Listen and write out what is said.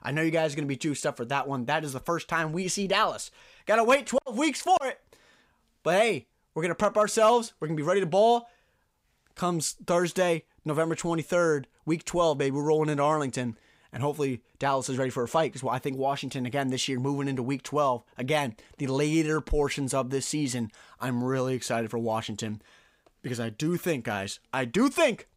I know you guys are gonna to be too stuffed for that one. That is the first time we see Dallas. Gotta wait 12 weeks for it. But hey, we're gonna prep ourselves. We're gonna be ready to ball. Comes Thursday, November 23rd, week 12, baby. We're rolling into Arlington. And hopefully Dallas is ready for a fight. Because well, I think Washington again this year moving into week 12. Again, the later portions of this season. I'm really excited for Washington. Because I do think, guys, I do think.